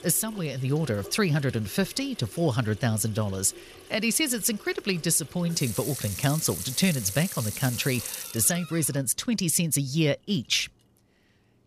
is somewhere in the order of $350 to $400,000 and he says it's incredibly disappointing for Auckland Council to turn its back on the country to save residents 20 cents a year each.